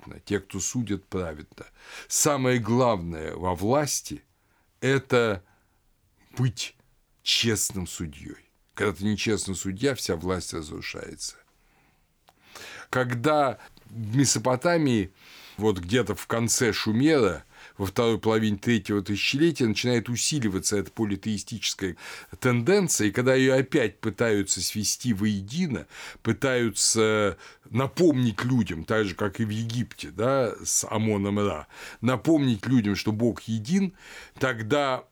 те, кто судят праведно. Самое главное во власти – это быть честным судьей. Когда ты нечестный судья, вся власть разрушается. Когда в Месопотамии, вот где-то в конце Шумера – во второй половине третьего тысячелетия начинает усиливаться эта политеистическая тенденция, и когда ее опять пытаются свести воедино, пытаются напомнить людям, так же, как и в Египте, да, с ОМОНом Ра, да, напомнить людям, что Бог един, тогда